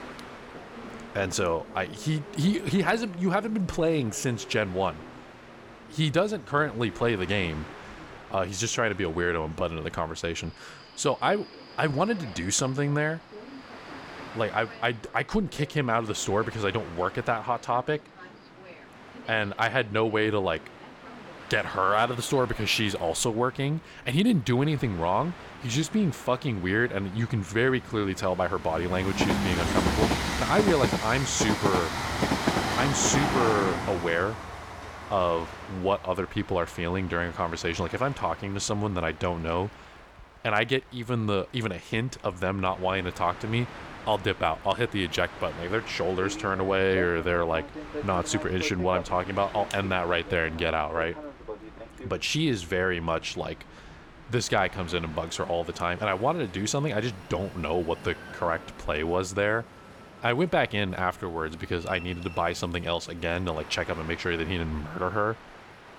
And so I he he he hasn't you haven't been playing since Gen 1. He doesn't currently play the game. Uh he's just trying to be a weirdo and butt into the conversation. So I I wanted to do something there. Like I I I couldn't kick him out of the store because I don't work at that hot topic. And I had no way to like get her out of the store because she's also working and he didn't do anything wrong he's just being fucking weird and you can very clearly tell by her body language she was being uncomfortable now i realize i'm super i'm super aware of what other people are feeling during a conversation like if i'm talking to someone that i don't know and i get even the even a hint of them not wanting to talk to me i'll dip out i'll hit the eject button like if their shoulders turn away or they're like not super interested in what i'm talking about i'll end that right there and get out right but she is very much like this guy comes in and bugs her all the time. And I wanted to do something. I just don't know what the correct play was there. I went back in afterwards because I needed to buy something else again to like check up and make sure that he didn't murder her.